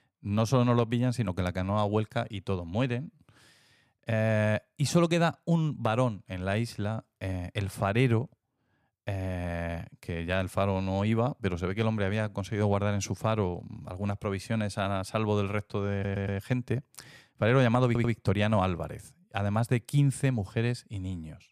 No solo no lo pillan, sino que la canoa vuelca y todos mueren. Eh, y solo queda un varón en la isla, eh, el farero, eh, que ya el faro no iba, pero se ve que el hombre había conseguido guardar en su faro algunas provisiones a salvo del resto de gente. Parero llamado Victoriano Álvarez, además de 15 mujeres y niños.